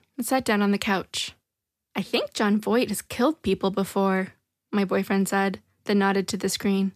and sat down on the couch. I think John Voight has killed people before, my boyfriend said. Then nodded to the screen.